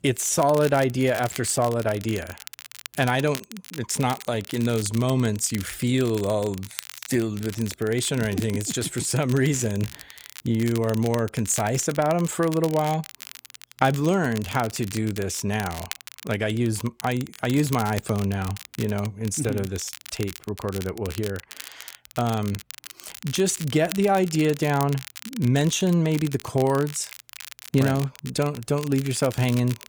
it's solid idea after solid idea, and I don't. It's not like in those moments you feel all filled with inspiration or anything. It's just for some reason you are more concise about them for a little while i've learned how to do this now like i use i, I use my iphone now you know instead mm-hmm. of this tape recorder that we'll hear um just get the idea down mention maybe the chords you right. know don't don't leave yourself hanging